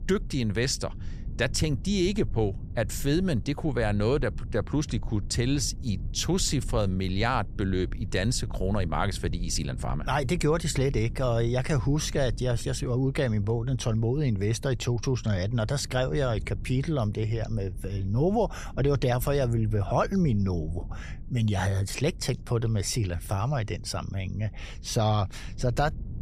dygtig investor, der tænkte de ikke på, at fedmen det kunne være noget, der, der pludselig kunne tælles i tosiffrede milliardbeløb i danske kroner i markedsværdi i Siland Pharma. Nej, det gjorde de slet ikke, og jeg kan huske, at jeg, jeg udgav min bog, Den Tålmodige Investor, i 2018, og der skrev jeg et kapitel om det her med Novo, og det var derfor, jeg ville beholde min Novo. Men jeg havde slet ikke tænkt på det med Siland Pharma i den sammenhæng. Så, så der,